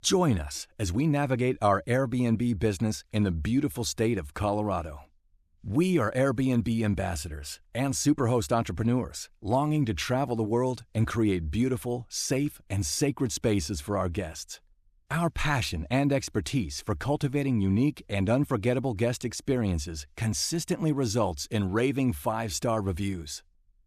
Join us as we navigate our Airbnb business in the beautiful state of Colorado. We are Airbnb ambassadors and superhost entrepreneurs, longing to travel the world and create beautiful, safe, and sacred spaces for our guests. Our passion and expertise for cultivating unique and unforgettable guest experiences consistently results in raving five star reviews.